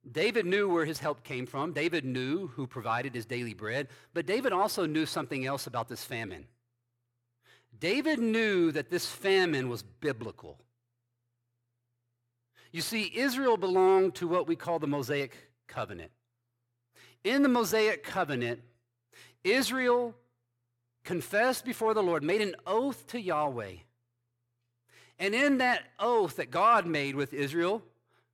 David knew where his help came from. David knew who provided his daily bread. But David also knew something else about this famine. David knew that this famine was biblical. You see, Israel belonged to what we call the Mosaic Covenant. In the mosaic covenant, Israel confessed before the Lord made an oath to Yahweh. And in that oath that God made with Israel,